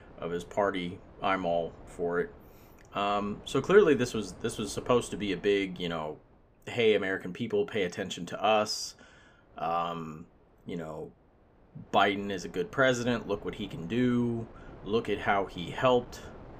of his party i'm all for it um so clearly this was this was supposed to be a big you know hey american people pay attention to us um you know biden is a good president look what he can do look at how he helped